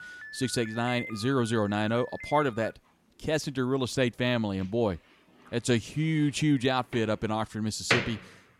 six eight nine zero zero nine zero. A part of that Kessinger Real Estate family, and boy, that's a huge, huge outfit up in Oxford, Mississippi.